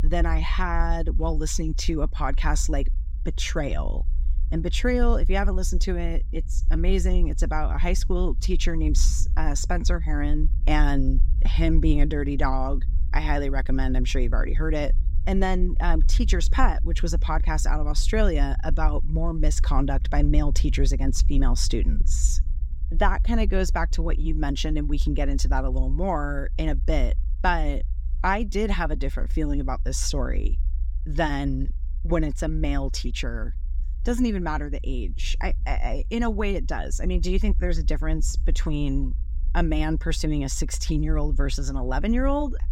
than I had while listening to a podcast like Betrayal. And Betrayal, if you haven't listened to it, it's amazing. It's about a high school teacher named uh, Spencer Heron and him being a dirty dog i highly recommend i'm sure you've already heard it and then um, teacher's pet which was a podcast out of australia about more misconduct by male teachers against female students that kind of goes back to what you mentioned and we can get into that a little more in a bit but i did have a different feeling about this story than when it's a male teacher it doesn't even matter the age I, I, I in a way it does i mean do you think there's a difference between a man pursuing a 16 year old versus an 11 year old